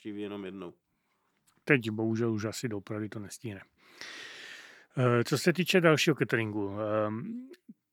jenom jednou. Teď bohužel už asi dopravy do to nestíhne. Co se týče dalšího cateringu,